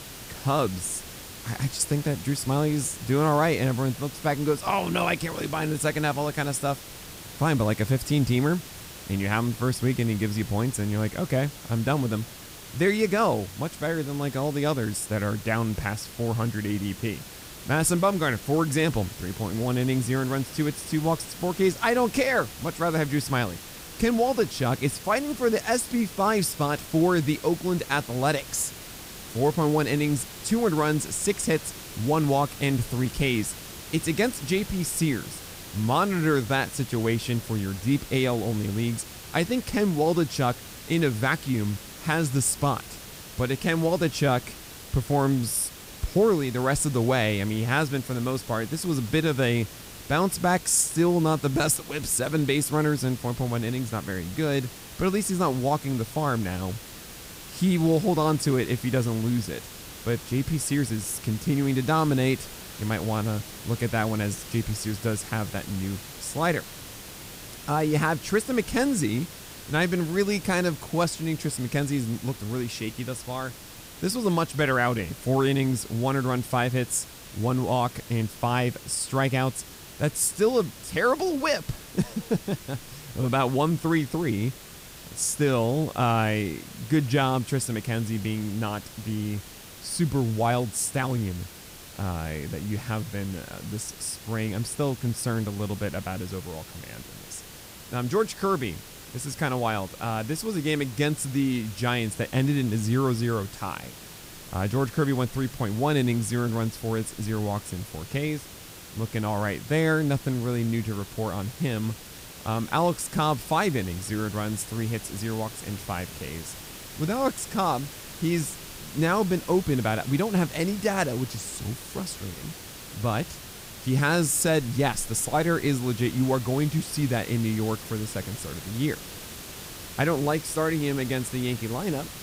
Cubs. I just think that Drew Smiley is doing all right, and everyone looks back and goes, oh, no, I can't really buy in the second half, all that kind of stuff. Fine, but like a 15-teamer, and you have him the first week, and he gives you points, and you're like, okay, I'm done with him. There you go. Much better than like all the others that are down past 400 ADP. Madison Bumgarner, for example, 3.1 innings, zero and in runs, two hits, two walks, four Ks. I don't care. Much rather have Drew Smiley. Ken Waldachuk is fighting for the SP5 spot for the Oakland Athletics. 4.1 innings, two-word runs, six hits, one walk, and three Ks. It's against JP Sears. Monitor that situation for your deep AL-only leagues. I think Ken Waldachuk in a vacuum has the spot, but if Ken Waldachuk performs poorly the rest of the way, I mean, he has been for the most part. This was a bit of a bounce back, still not the best whip, seven base runners in 4.1 innings, not very good, but at least he's not walking the farm now he will hold on to it if he doesn't lose it but if jp sears is continuing to dominate you might want to look at that one as jp sears does have that new slider uh, you have tristan mckenzie and i've been really kind of questioning tristan mckenzie and looked really shaky thus far this was a much better outing four innings one and run five hits one walk and five strikeouts that's still a terrible whip of about 133 three. Still, uh, good job, Tristan McKenzie, being not the super wild stallion uh, that you have been this spring. I'm still concerned a little bit about his overall command in this. Um, George Kirby. This is kind of wild. Uh, this was a game against the Giants that ended in a 0 0 tie. Uh, George Kirby won 3.1 innings, zero in runs for it, zero walks in 4Ks. Looking all right there. Nothing really new to report on him. Um, Alex Cobb five innings zeroed runs three hits zero walks and five Ks. With Alex Cobb, he's now been open about it. We don't have any data, which is so frustrating. But he has said yes, the slider is legit. You are going to see that in New York for the second start of the year. I don't like starting him against the Yankee lineup.